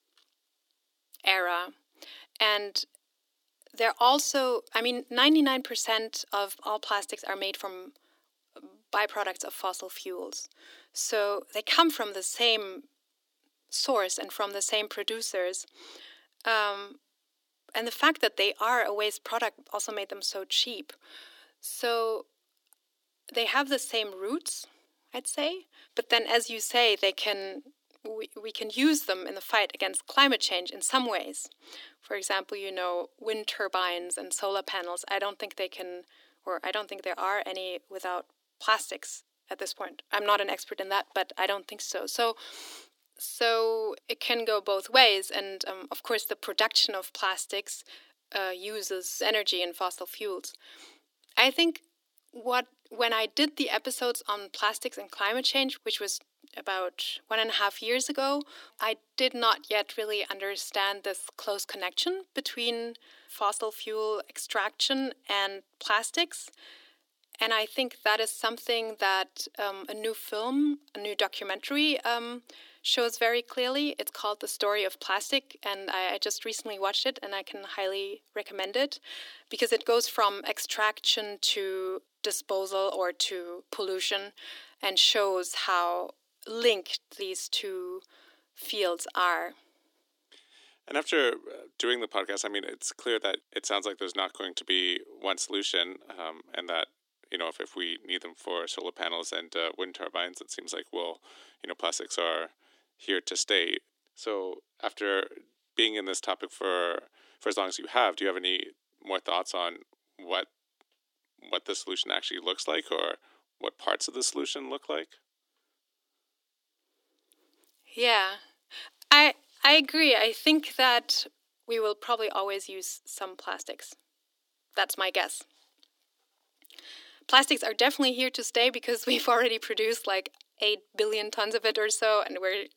era. and they're also I mean ninety nine percent of all plastics are made from byproducts of fossil fuels. So, they come from the same source and from the same producers. Um, and the fact that they are a waste product also made them so cheap. So, they have the same roots, I'd say. But then, as you say, they can, we, we can use them in the fight against climate change in some ways. For example, you know, wind turbines and solar panels. I don't think they can, or I don't think there are any without plastics. At this point, I'm not an expert in that, but I don't think so. So, so it can go both ways, and um, of course, the production of plastics uh, uses energy and fossil fuels. I think what when I did the episodes on plastics and climate change, which was about one and a half years ago, I did not yet really understand this close connection between fossil fuel extraction and plastics. And I think that is something that um, a new film, a new documentary um, shows very clearly. It's called The Story of Plastic. And I I just recently watched it and I can highly recommend it because it goes from extraction to disposal or to pollution and shows how linked these two fields are. And after doing the podcast, I mean, it's clear that it sounds like there's not going to be one solution um, and that you know if, if we need them for solar panels and uh, wind turbines it seems like well you know plastics are here to stay so after being in this topic for for as long as you have do you have any more thoughts on what what the solution actually looks like or what parts of the solution look like yeah i i agree i think that we will probably always use some plastics that's my guess Plastics are definitely here to stay because we've already produced like eight billion tons of it or so, and we're keep, we